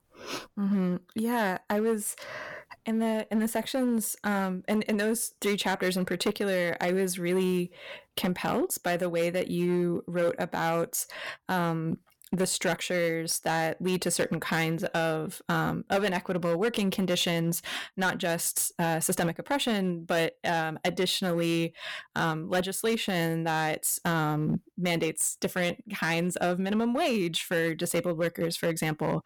yeah i was in the in the sections and um, in, in those three chapters in particular, I was really compelled by the way that you wrote about. Um, the structures that lead to certain kinds of um, of inequitable working conditions, not just uh, systemic oppression, but um, additionally um, legislation that um, mandates different kinds of minimum wage for disabled workers, for example.